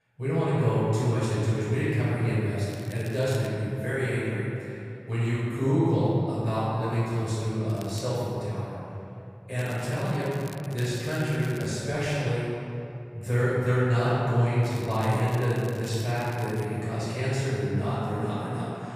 We don't want to go too much into it because we did cover EMFs, and it does make me very angry when you Google about living close to a cell phone tower. And I'm telling you, this country, especially, they're, they're not going to buy into this fact that it can cause cancer. They're not, they're not, they're not.